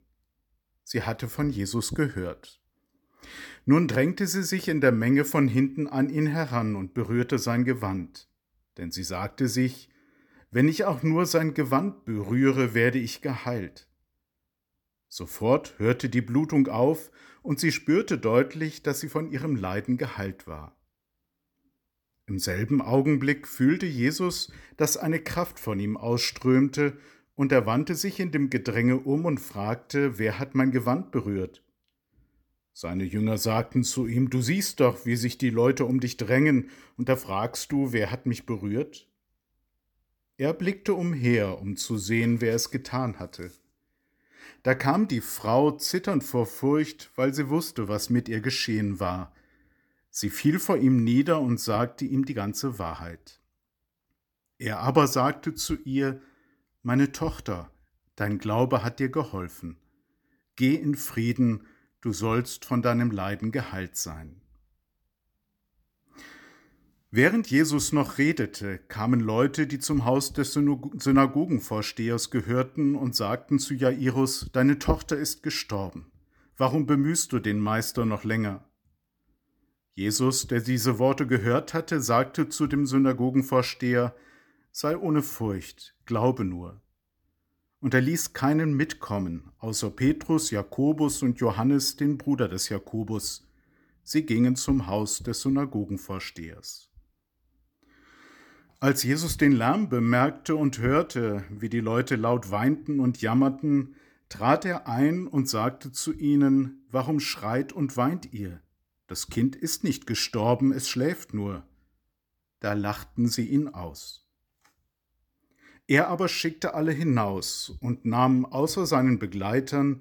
Sie hatte von Jesus gehört. Nun drängte sie sich in der Menge von hinten an ihn heran und berührte sein Gewand denn sie sagte sich Wenn ich auch nur sein Gewand berühre, werde ich geheilt. Sofort hörte die Blutung auf, und sie spürte deutlich, dass sie von ihrem Leiden geheilt war. Im selben Augenblick fühlte Jesus, dass eine Kraft von ihm ausströmte, und er wandte sich in dem Gedränge um und fragte, wer hat mein Gewand berührt? Seine Jünger sagten zu ihm Du siehst doch, wie sich die Leute um dich drängen, und da fragst du, wer hat mich berührt? Er blickte umher, um zu sehen, wer es getan hatte. Da kam die Frau zitternd vor Furcht, weil sie wusste, was mit ihr geschehen war. Sie fiel vor ihm nieder und sagte ihm die ganze Wahrheit. Er aber sagte zu ihr Meine Tochter, dein Glaube hat dir geholfen. Geh in Frieden, Du sollst von deinem Leiden geheilt sein. Während Jesus noch redete, kamen Leute, die zum Haus des Synago- Synagogenvorstehers gehörten, und sagten zu Jairus, Deine Tochter ist gestorben, warum bemühst du den Meister noch länger? Jesus, der diese Worte gehört hatte, sagte zu dem Synagogenvorsteher Sei ohne Furcht, glaube nur. Und er ließ keinen mitkommen, außer Petrus, Jakobus und Johannes, den Bruder des Jakobus. Sie gingen zum Haus des Synagogenvorstehers. Als Jesus den Lärm bemerkte und hörte, wie die Leute laut weinten und jammerten, trat er ein und sagte zu ihnen Warum schreit und weint ihr? Das Kind ist nicht gestorben, es schläft nur. Da lachten sie ihn aus. Er aber schickte alle hinaus und nahm außer seinen Begleitern